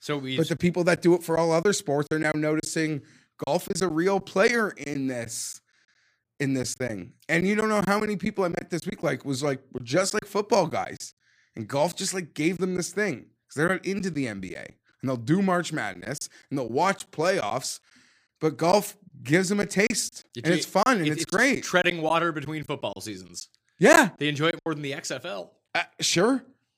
So, but the people that do it for all other sports are now noticing golf is a real player in this, in this thing. And you don't know how many people I met this week, like was like, were just like football guys, and golf just like gave them this thing because they're not into the NBA and they'll do March Madness and they'll watch playoffs, but golf gives them a taste it's, and it's fun and it's, it's, it's great. Treading water between football seasons. Yeah, they enjoy it more than the XFL. Uh, sure.